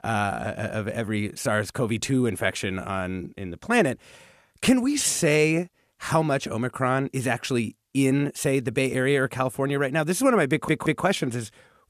uh, of every SARS-CoV-2 infection on in the planet. Can we say how much omicron is actually in say the bay area or california right now this is one of my big questions is